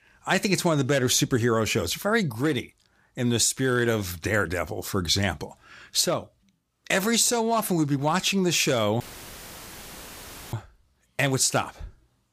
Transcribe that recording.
I think it's one of the better superhero shows. Very gritty, in the spirit of Daredevil, for example. So, every so often we'd be watching the show and it would stop,